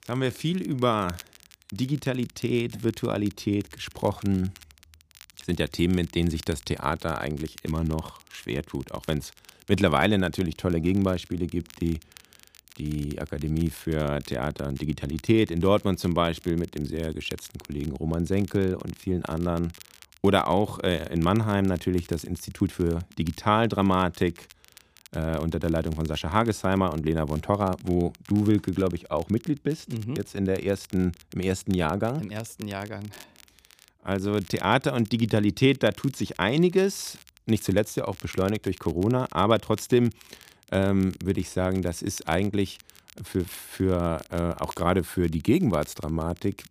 haben wir viel über Digitalität, Virtualität gesprochen. Das sind ja Themen, mit denen sich das Theater eigentlich immer noch schwer tut, auch wenn es mittlerweile natürlich tolle Gegenbeispiele gibt, die, die Akademie für Theater und Digitalität in Dortmund zum Beispiel mit dem sehr geschätzten Kollegen Roman Senkel und vielen anderen, oder auch in Mannheim natürlich das Institut für Digitaldramatik. Äh, unter der Leitung von Sascha Hagesheimer und Lena Tora, wo du, Wilke, glaube ich, auch Mitglied bist, mhm. jetzt in der ersten, im ersten Jahrgang. Im ersten Jahrgang. Also Theater und Digitalität, da tut sich einiges, nicht zuletzt ja auch beschleunigt durch Corona, aber trotzdem ähm, würde ich sagen, das ist eigentlich für, für, äh, auch gerade für die Gegenwartsdramatik